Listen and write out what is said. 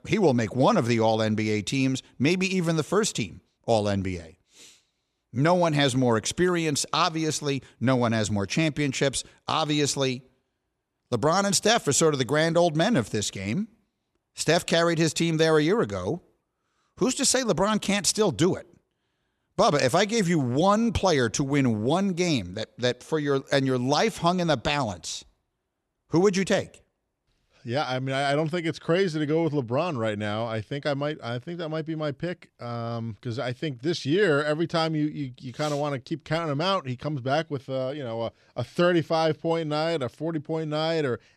he will make one of the all NBA teams, maybe even the first team all NBA. No one has more experience, obviously. No one has more championships. Obviously, LeBron and Steph are sort of the grand old men of this game. Steph carried his team there a year ago. Who's to say LeBron can't still do it? Bubba, if I gave you one player to win one game that, that for your and your life hung in the balance who would you take yeah i mean i don't think it's crazy to go with lebron right now i think i might i think that might be my pick because um, i think this year every time you you, you kind of want to keep counting him out he comes back with uh you know a, a thirty five point night a forty point night or